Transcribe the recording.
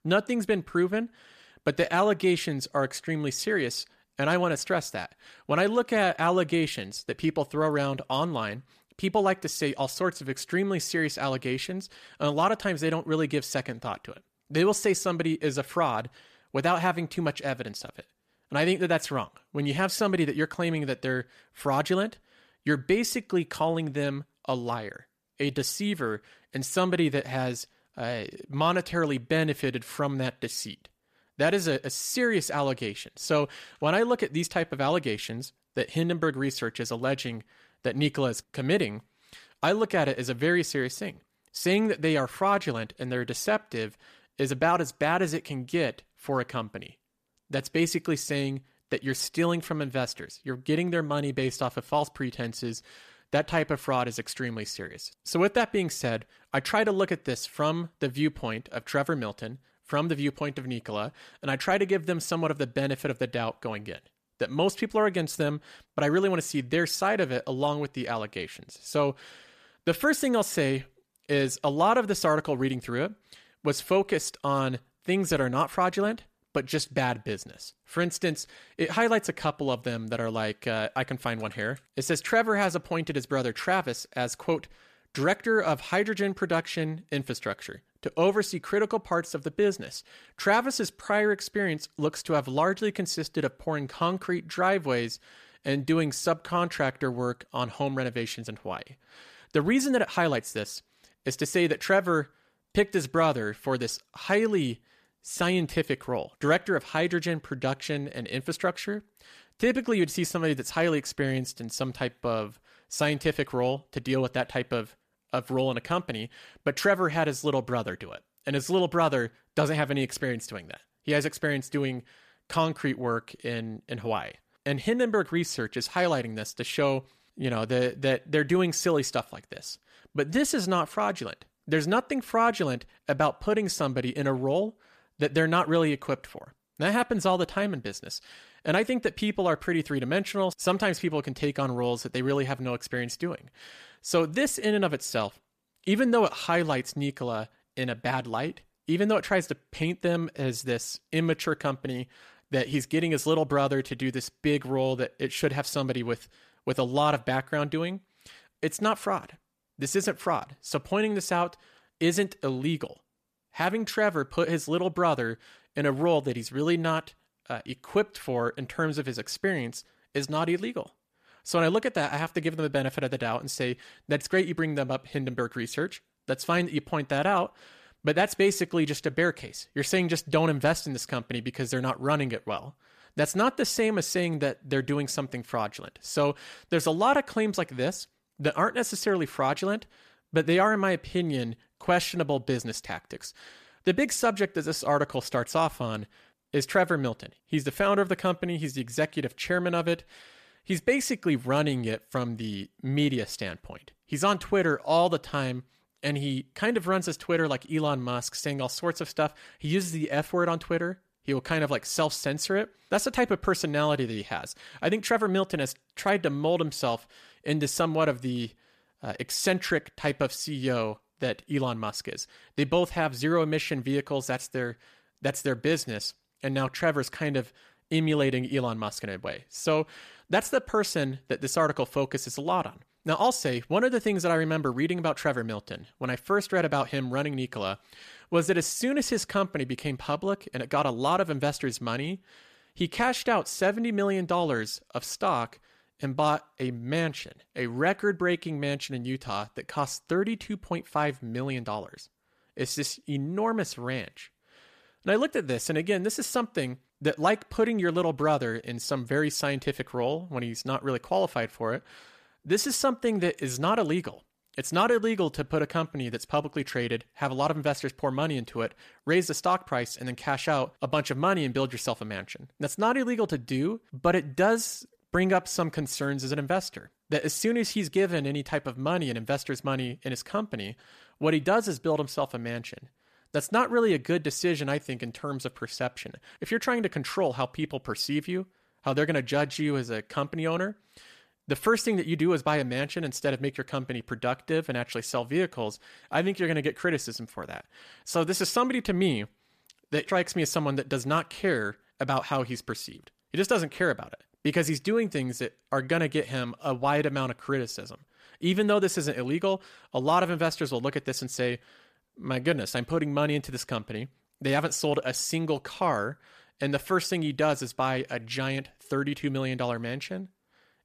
nothing's been proven, but the allegations are extremely serious, and I want to stress that. When I look at allegations that people throw around online, people like to say all sorts of extremely serious allegations, and a lot of times they don't really give second thought to it. They will say somebody is a fraud without having too much evidence of it. And I think that that's wrong. When you have somebody that you're claiming that they're fraudulent, you're basically calling them a liar, a deceiver, and somebody that has uh, monetarily benefited from that deceit. That is a, a serious allegation. So when I look at these type of allegations that Hindenburg Research is alleging that Nikola is committing, I look at it as a very serious thing. Saying that they are fraudulent and they're deceptive is about as bad as it can get for a company. That's basically saying that you're stealing from investors. You're getting their money based off of false pretenses. That type of fraud is extremely serious. So, with that being said, I try to look at this from the viewpoint of Trevor Milton, from the viewpoint of Nikola, and I try to give them somewhat of the benefit of the doubt going in that most people are against them, but I really want to see their side of it along with the allegations. So the first thing I'll say is a lot of this article reading through it was focused on things that are not fraudulent. But just bad business. For instance, it highlights a couple of them that are like uh, I can find one here. It says Trevor has appointed his brother Travis as quote director of hydrogen production infrastructure to oversee critical parts of the business. Travis's prior experience looks to have largely consisted of pouring concrete driveways and doing subcontractor work on home renovations in Hawaii. The reason that it highlights this is to say that Trevor picked his brother for this highly scientific role director of hydrogen production and infrastructure typically you'd see somebody that's highly experienced in some type of scientific role to deal with that type of, of role in a company but trevor had his little brother do it and his little brother doesn't have any experience doing that he has experience doing concrete work in, in hawaii and hindenburg research is highlighting this to show you know the, that they're doing silly stuff like this but this is not fraudulent there's nothing fraudulent about putting somebody in a role that they're not really equipped for. And that happens all the time in business. And I think that people are pretty three dimensional. Sometimes people can take on roles that they really have no experience doing. So, this in and of itself, even though it highlights Nikola in a bad light, even though it tries to paint them as this immature company that he's getting his little brother to do this big role that it should have somebody with, with a lot of background doing, it's not fraud. This isn't fraud. So, pointing this out isn't illegal. Having Trevor put his little brother in a role that he's really not uh, equipped for in terms of his experience is not illegal. So, when I look at that, I have to give them the benefit of the doubt and say, That's great you bring them up, Hindenburg Research. That's fine that you point that out, but that's basically just a bear case. You're saying just don't invest in this company because they're not running it well. That's not the same as saying that they're doing something fraudulent. So, there's a lot of claims like this that aren't necessarily fraudulent, but they are, in my opinion, Questionable business tactics. The big subject that this article starts off on is Trevor Milton. He's the founder of the company, he's the executive chairman of it. He's basically running it from the media standpoint. He's on Twitter all the time and he kind of runs his Twitter like Elon Musk, saying all sorts of stuff. He uses the F word on Twitter. He will kind of like self censor it. That's the type of personality that he has. I think Trevor Milton has tried to mold himself into somewhat of the uh, eccentric type of CEO that Elon Musk is. They both have zero emission vehicles, that's their that's their business. And now Trevor's kind of emulating Elon Musk in a way. So that's the person that this article focuses a lot on. Now I'll say one of the things that I remember reading about Trevor Milton when I first read about him running Nikola was that as soon as his company became public and it got a lot of investors money, he cashed out $70 million of stock and bought a mansion, a record breaking mansion in Utah that costs $32.5 million. It's this enormous ranch. And I looked at this, and again, this is something that, like putting your little brother in some very scientific role when he's not really qualified for it, this is something that is not illegal. It's not illegal to put a company that's publicly traded, have a lot of investors pour money into it, raise the stock price, and then cash out a bunch of money and build yourself a mansion. That's not illegal to do, but it does. Bring up some concerns as an investor that as soon as he's given any type of money and investors' money in his company, what he does is build himself a mansion. That's not really a good decision, I think, in terms of perception. If you're trying to control how people perceive you, how they're going to judge you as a company owner, the first thing that you do is buy a mansion instead of make your company productive and actually sell vehicles. I think you're going to get criticism for that. So, this is somebody to me that strikes me as someone that does not care about how he's perceived, he just doesn't care about it. Because he's doing things that are gonna get him a wide amount of criticism. Even though this isn't illegal, a lot of investors will look at this and say, My goodness, I'm putting money into this company. They haven't sold a single car. And the first thing he does is buy a giant $32 million mansion.